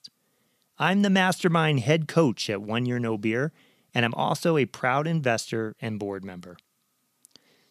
I'm the mastermind head coach at One Year No Beer, and I'm also a proud investor and board member.